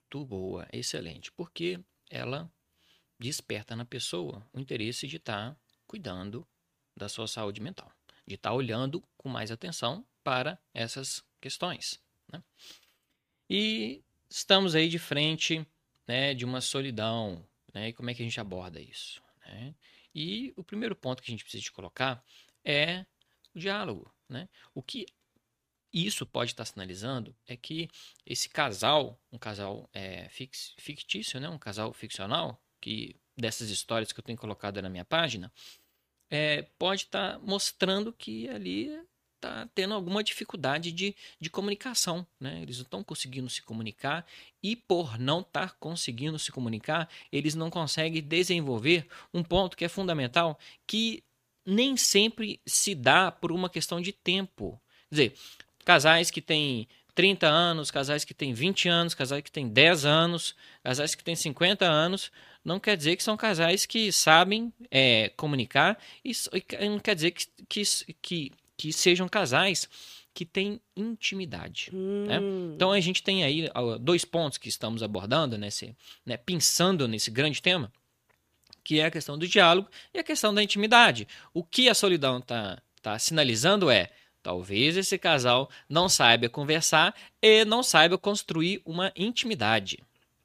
boa, excelente, porque ela desperta na pessoa o interesse de estar cuidando da sua saúde mental, de estar olhando com mais atenção para essas questões. Né? E estamos aí de frente. Né, de uma solidão, né, e como é que a gente aborda isso? Né? E o primeiro ponto que a gente precisa de colocar é o diálogo. Né? O que isso pode estar sinalizando é que esse casal, um casal é, fix, fictício, né? um casal ficcional, que dessas histórias que eu tenho colocado na minha página, é, pode estar mostrando que ali. Tá tendo alguma dificuldade de, de comunicação, né? eles não estão conseguindo se comunicar, e por não estar conseguindo se comunicar, eles não conseguem desenvolver um ponto que é fundamental: que nem sempre se dá por uma questão de tempo. Quer dizer, casais que têm 30 anos, casais que têm 20 anos, casais que têm 10 anos, casais que têm 50 anos, não quer dizer que são casais que sabem é, comunicar e, e não quer dizer que. que, que que sejam casais que têm intimidade. Hum. Né? Então a gente tem aí dois pontos que estamos abordando, nesse, né, pensando nesse grande tema que é a questão do diálogo e a questão da intimidade. O que a solidão está tá sinalizando é talvez esse casal não saiba conversar e não saiba construir uma intimidade.